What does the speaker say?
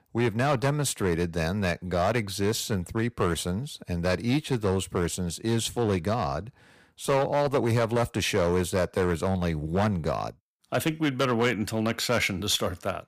We have now demonstrated then that God exists in three persons, and that each of those persons is fully God. So all that we have left to show is that there is only one God. I think we'd better wait until next session to start that.